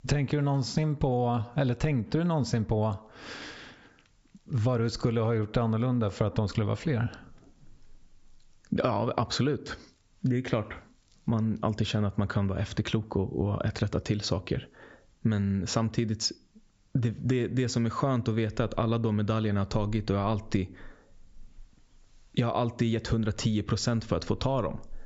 Tänker du någonsin på, eller tänkte du någonsin på vad du skulle ha gjort annorlunda för att de skulle vara fler? Ja, absolut. Det är klart. Man alltid känner att man kan vara efterklok och rätta till saker. Men samtidigt, det, det, det som är skönt att veta är att alla de medaljerna jag har tagit och jag, alltid, jag har alltid gett 110% för att få ta dem.